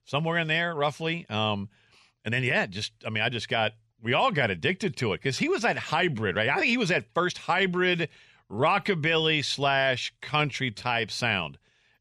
Somewhere in there, roughly. Um, and then, yeah, just, I mean, I just got, we all got addicted to it because he was that hybrid, right? I think he was that first hybrid rockabilly slash country type sound.